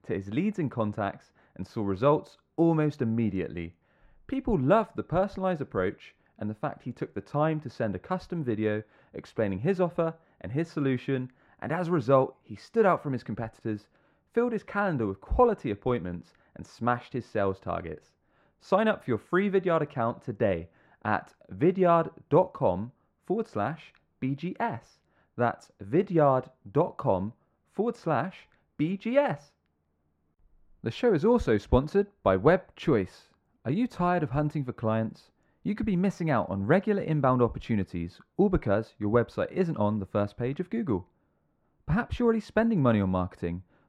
to his leads and contacts and saw results almost immediately. People loved the personalized approach and the fact he took the time to send a custom video explaining his offer and his solution, and as a result, he stood out from his competitors. Filled his calendar with quality appointments and smashed his sales targets. Sign up for your free Vidyard account today at vidyard.com forward slash BGS. That's vidyard.com forward slash BGS. The show is also sponsored by Web Choice. Are you tired of hunting for clients? You could be missing out on regular inbound opportunities, all because your website isn't on the first page of Google. Perhaps you're already spending money on marketing.